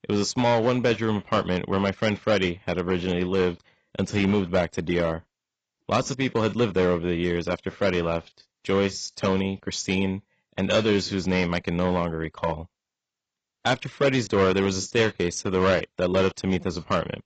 It was a small one bedroom apartment where my friend Freddy had originally lived until he moved back to DR. Lots of people had lived there over the years after Freddie left. Joyce, Tony, Christine, and others whose name I can no longer recall. After Freddie's door, there was a staircase to the right that led up to Mita's apartment.